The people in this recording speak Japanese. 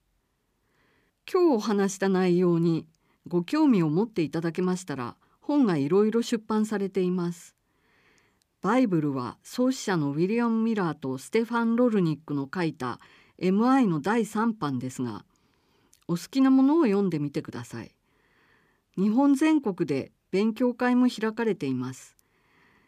。今日お話した内容にご興味を持っていただけましたら、本がいろいろ出版されています。バイブルは創始者のウィリアム・ミラーとステファン・ロルニックの書いた MI の第3版ですが、お好きなものを読んでみてください。日本全国で勉強会も開かれています